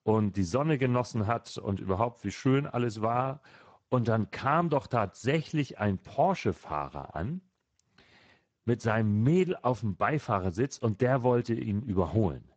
und die Sonne genossen hat und überhaupt wie schön alles war. Und dann kam doch tatsächlich ein Porsche-Fahrer an mit seinem Mädel auf dem Beifahrersitz und der wollte ihn überholen.